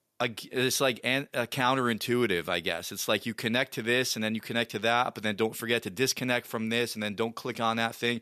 a, it's like an, a counterintuitive i guess it's like you connect to this and then you connect to that but then don't forget to disconnect from this and then don't click on that thing